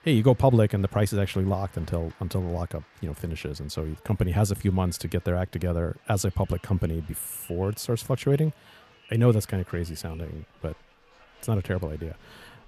"Hey, you go public, and the price is actually locked until until the lockup you know finishes, and so the company has a few months to get their act together as a public company before it starts fluctuating." I know that's kind of crazy sounding, but it's not a terrible idea.